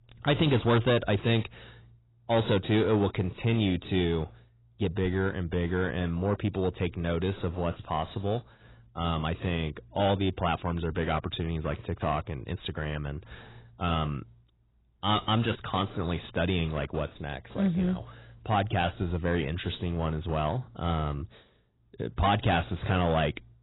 I think it's worth it. I think also too, it will continue to get bigger and bigger, and more people will take notice of what's possible. Um, I think all the platforms are big opportunities, like TikTok and Instagram, and um, I, I'm just constantly studying like what's next, like mm-hmm. you know podcast is a very interesting one as well um podcast is kind of like